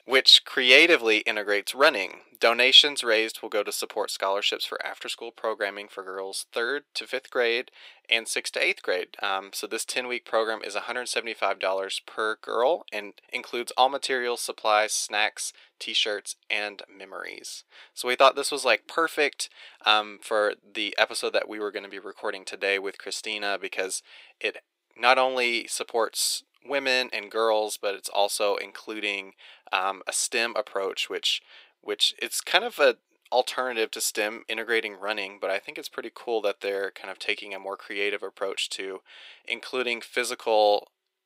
which creatively integrates running. Donations raised will go to support scholarships for after school programming for girls third to fifth grade and sixth to eighth grade um, so this 10-week program is $175 per girl and includes all materials supplies snacks t-shirts and memories so we thought this was like perfect um, for the episode that we were going to be recording today with christina because it not only supports women and girls but it's also including um, a stem approach which which it's kind of a alternative to stem integrating running but i think it's pretty cool that they're kind of taking a more creative approach to including physical